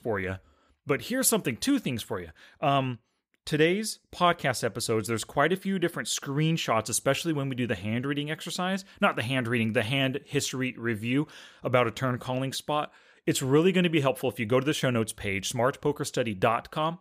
for you. But here's something two things for you. Um today's podcast episodes there's quite a few different screenshots especially when we do the hand reading exercise not the hand reading the hand history review about a turn calling spot it's really going to be helpful if you go to the show notes page smartpokerstudy.com